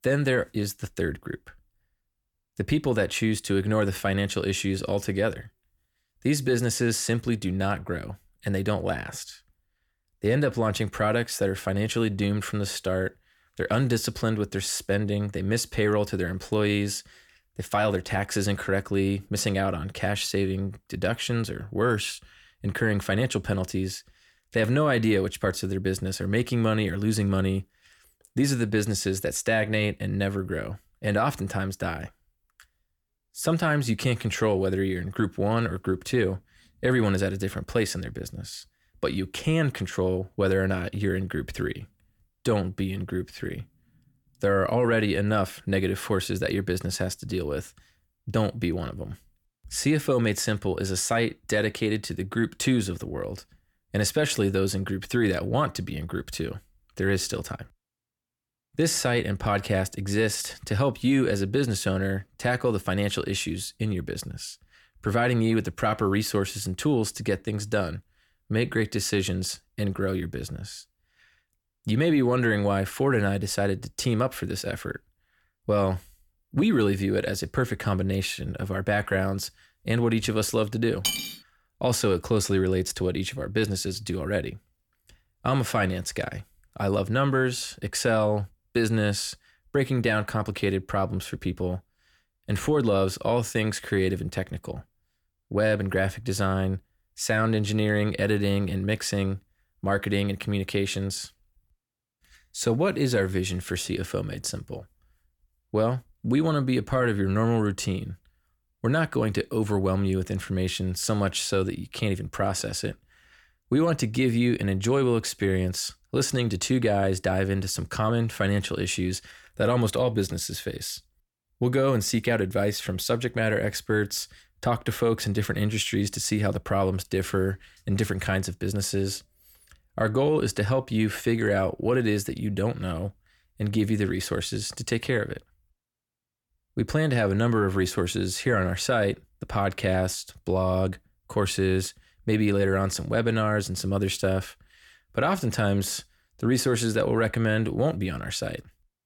Then there is the third group the people that choose to ignore the financial issues altogether. These businesses simply do not grow, and they don't last. They end up launching products that are financially doomed from the start. They're undisciplined with their spending. They miss payroll to their employees. They file their taxes incorrectly, missing out on cash saving deductions, or worse. Incurring financial penalties. They have no idea which parts of their business are making money or losing money. These are the businesses that stagnate and never grow and oftentimes die. Sometimes you can't control whether you're in group one or group two. Everyone is at a different place in their business. But you can control whether or not you're in group three. Don't be in group three. There are already enough negative forces that your business has to deal with. Don't be one of them. CFO Made Simple is a site dedicated to the group twos of the world, and especially those in group three that want to be in group two. There is still time. This site and podcast exist to help you as a business owner tackle the financial issues in your business, providing you with the proper resources and tools to get things done, make great decisions, and grow your business. You may be wondering why Ford and I decided to team up for this effort. Well, we really view it as a perfect combination of our backgrounds and what each of us love to do. Also, it closely relates to what each of our businesses do already. I'm a finance guy. I love numbers, Excel, business, breaking down complicated problems for people. And Ford loves all things creative and technical web and graphic design, sound engineering, editing and mixing, marketing and communications. So, what is our vision for CFO Made Simple? Well, we want to be a part of your normal routine. We're not going to overwhelm you with information so much so that you can't even process it. We want to give you an enjoyable experience listening to two guys dive into some common financial issues that almost all businesses face. We'll go and seek out advice from subject matter experts, talk to folks in different industries to see how the problems differ in different kinds of businesses. Our goal is to help you figure out what it is that you don't know and give you the resources to take care of it. We plan to have a number of resources here on our site, the podcast, blog, courses, maybe later on, some webinars and some other stuff. But oftentimes, the resources that we'll recommend won't be on our site.